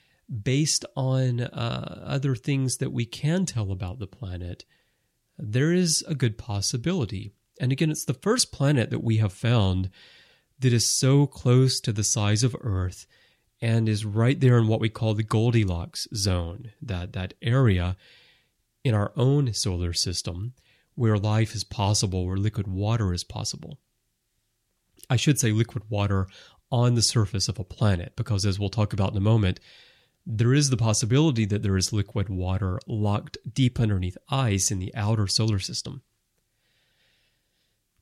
based on uh, other things that we can tell about the planet, there is a good possibility. And again, it's the first planet that we have found. That is so close to the size of Earth and is right there in what we call the Goldilocks zone, that, that area in our own solar system where life is possible, where liquid water is possible. I should say, liquid water on the surface of a planet, because as we'll talk about in a moment, there is the possibility that there is liquid water locked deep underneath ice in the outer solar system.